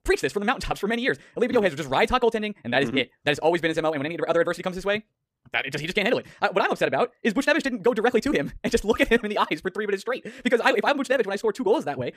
preached this from the mountaintops for many years. Elite mm-hmm. video heads just rides hot goaltending, and that is mm-hmm. it. That has always been his MO. And when any other adversity comes his way, that it just he just can't handle it. Uh, what I'm upset about is Bucnevich didn't go directly to him and just look at him in the eyes for three minutes straight. Because I, if I'm Bucznevich, when I score two goals that way,